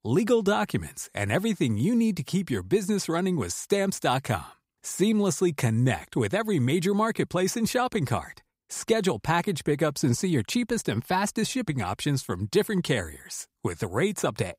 legal documents, and everything you need to keep your business running with stamps.com. Seamlessly connect with every major marketplace and shopping cart. Schedule package pickups and see your cheapest and fastest shipping options from different carriers. With rates up to